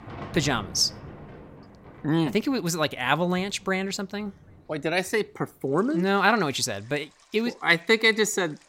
pajamas. Mm. I think it was was like Avalanche brand or something. Wait, did I say performance? No, I don't know what you said, but it was. I think I just said.